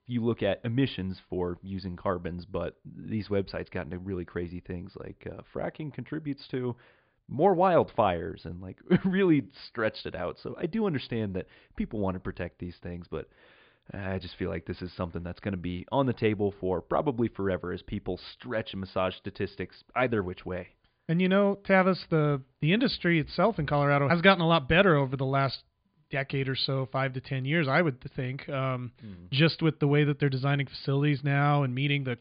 you look at emissions for using carbons, but these websites got into really crazy things like uh, fracking contributes to... More wildfires and like really stretched it out. So I do understand that people want to protect these things, but I just feel like this is something that's going to be on the table for probably forever as people stretch and massage statistics either which way. And you know, Tavis, the the industry itself in Colorado has gotten a lot better over the last decade or so, five to ten years, I would think. Um, mm. Just with the way that they're designing facilities now and meeting the